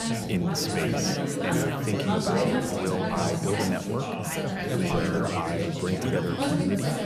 in this space and they're thinking about will I build a network where I bring together a community